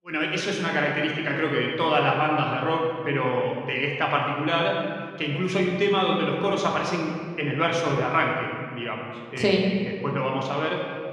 Bueno, eso es una característica, creo que, de todas las bandas de rock, pero de esta particular, que incluso hay un tema donde los coros aparecen en el verso de arranque, digamos. eh, Que después lo vamos a ver.